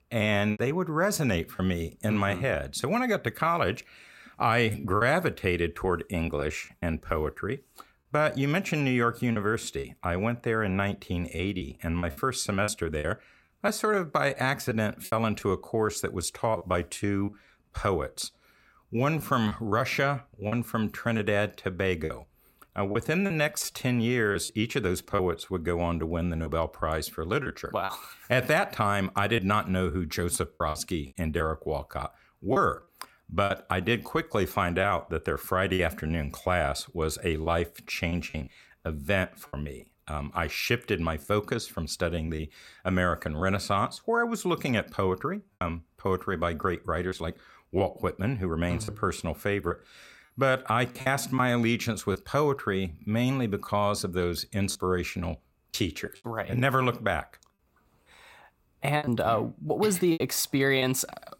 and they would resonate for me in mm-hmm. my head. So when I got to college, I gravitated toward English and poetry. But you mentioned New York University. I went there in 1980. And my first semester there, I sort of by accident fell into a course that was taught by two poets one from russia one from trinidad tobago uh, within the next ten years each of those poets would go on to win the nobel prize for literature wow. at that time i did not know who joseph brodsky and derek walcott were but i did quickly find out that their friday afternoon class was a life-changing event for me um, I shifted my focus from studying the American Renaissance, where I was looking at poetry, um, poetry by great writers like Walt Whitman, who remains mm-hmm. a personal favorite. But I cast my allegiance with poetry mainly because of those inspirational teachers. Right. And never looked back. And uh, what was the experience?